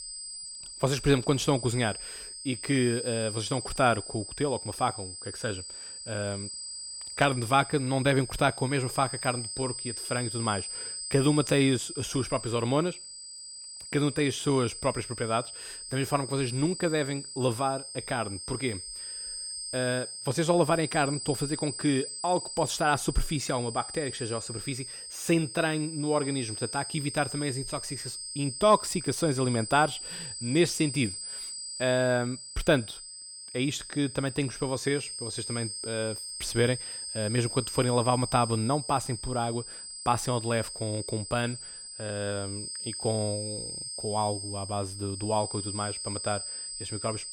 Vocês, por exemplo, quando estão a cozinhar e que uh, vocês estão a cortar com o cotelo ou com uma faca ou o que é que seja, uh, carne de vaca, não devem cortar com a mesma faca, a carne de porco e a de frango e tudo mais. Cada uma tem as suas próprias hormonas, cada uma tem as suas próprias propriedades, da mesma forma que vocês nunca devem lavar a carne, porquê? vocês ao lavarem a carne estão a fazer com que algo que possa estar à superfície, alguma bactéria que esteja à superfície, se no organismo. Portanto, há que evitar também as intoxicações alimentares neste sentido. Portanto, é isto que também tenho para vocês, para vocês também perceberem, mesmo quando forem lavar uma tábua, não passem por água, passem ao de leve com, com um pano e com, com algo à base do, do álcool e tudo mais para matar estes micróbios.